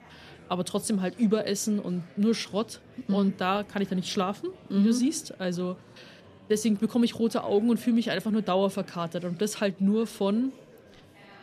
Aber trotzdem halt Überessen und nur Schrott. Mhm. Und da kann ich dann nicht schlafen, mhm. wie du siehst. Also. Deswegen bekomme ich rote Augen und fühle mich einfach nur dauerverkatert. Und das halt nur von